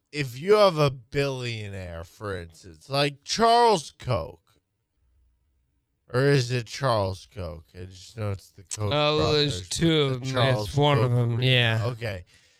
if you have a billionaire, for instance, like Charles Koch. Or is it Charles Koch? I just know it's the Koch oh, brothers. Oh, there's two the of Charles them. It's one Koch of them, group. yeah. Okay.